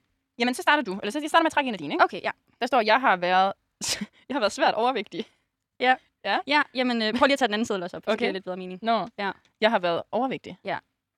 Jamen, så starter du. Eller så jeg starter med at trække en af dine, ikke? Okay, ja der står, jeg har været, jeg har været svært overvægtig. Ja. Ja? Ja, jamen, øh, prøv lige at tage den anden side også op, for okay. at lidt bedre mening. Nå. No. Ja. Jeg har været overvægtig. Ja.